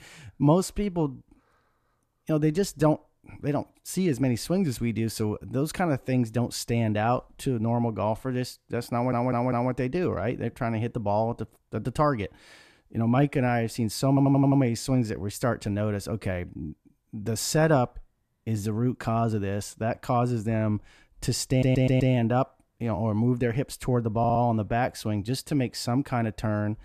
Most people, you know, they just don't they don't see as many swings as we do, so those kind of things don't stand out to a normal golfer. Just that's not what they do, right? They're trying to hit the ball at the, the, the target. You know, Mike and I have seen so many swings that we start to notice. Okay, the setup is the root cause of this that causes them to stand up you know or move their hips toward the ball in the backswing just to make some kind of turn